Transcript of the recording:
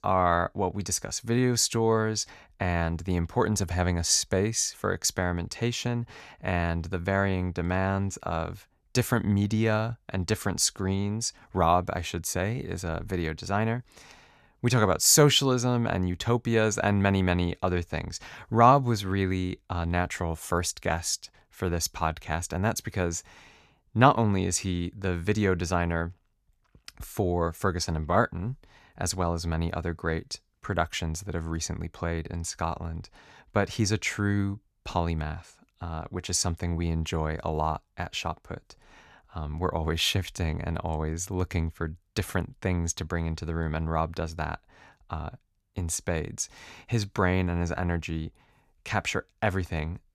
are what well, we discuss video stores and the importance of having a space for experimentation and the varying demands of different media and different screens. Rob, I should say, is a video designer. We talk about socialism and utopias and many, many other things. Rob was really a natural first guest for this podcast. And that's because not only is he the video designer for Ferguson and Barton, as well as many other great productions that have recently played in Scotland, but he's a true polymath, uh, which is something we enjoy a lot at Shotput. Um, we're always shifting and always looking for different things to bring into the room. And Rob does that. Uh, in spades. His brain and his energy capture everything